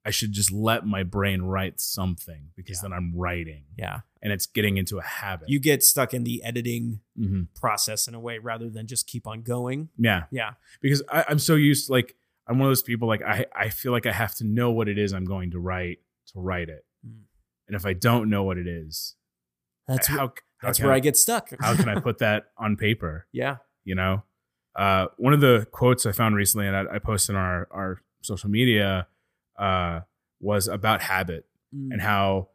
I should just let my brain write something because yeah. then I'm writing, yeah, and it's getting into a habit. You get stuck in the editing mm-hmm. process in a way rather than just keep on going. Yeah, yeah, because I, I'm so used to like I'm one of those people like I, I feel like I have to know what it is I'm going to write to write it, mm. and if I don't know what it is, that's how, wh- how that's how where I, I get stuck. how can I put that on paper? Yeah, you know, uh, one of the quotes I found recently and I, I posted on our our social media uh was about habit mm. and how uh